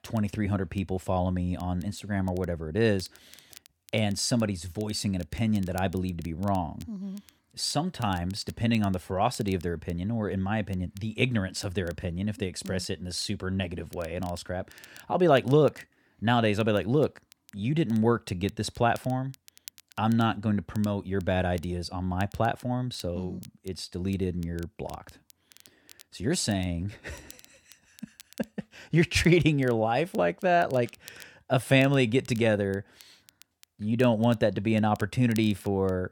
people follow me on Instagram or whatever it is, and somebody's voicing an opinion that I believe to be wrong, mm-hmm. sometimes, depending on the ferocity of their opinion, or in my opinion, the ignorance of their opinion, if they express mm-hmm. it in a super negative way and all this crap, I'll be like, look, nowadays, I'll be like, look, you didn't work to get this platform. I'm not going to promote your bad ideas on my platform, so mm. it's deleted and you're blocked. So you're saying you're treating your life like that, like a family get-together, you don't want that to be an opportunity for